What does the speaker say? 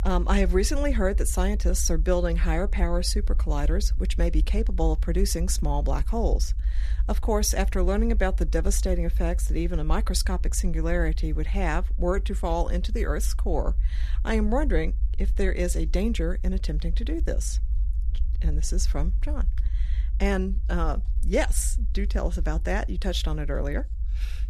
I have recently heard that scientists are building higher power super colliders which may be capable of producing small black holes. Of course, after learning about the devastating effects that even a microscopic singularity would have were it to fall into the Earth's core, I am wondering if there is a danger in attempting to do this. And this is from John. And uh, yes, do tell us about that. You touched on it earlier.